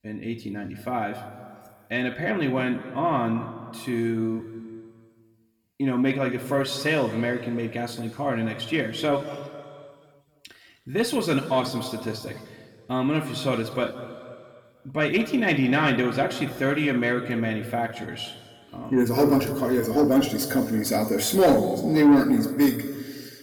in 1895 and apparently went on to you know, make like the first sale of American-made gasoline car in the next year. So, this was an awesome statistic. Um, I don't know if you saw this, but by 1899, there was actually 30 American manufacturers. Um, yeah, there's a whole over. bunch of car. Yeah, there's a whole bunch of these companies out there. Small. They weren't these big